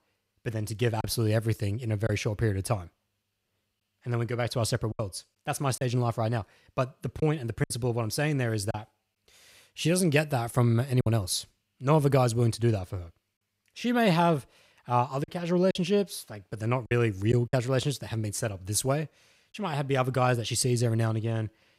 but then to give absolutely everything in a very short period of time. And then we go back to our separate worlds. That's my stage in life right now. But the point and the principle of what I'm saying there is that she doesn't get that from anyone else. No other guy's willing to do that for her. She may have uh, other casual relationships like but they're not really real casual relationships. They haven't been set up this way. She might have the other guys that she sees every now and again.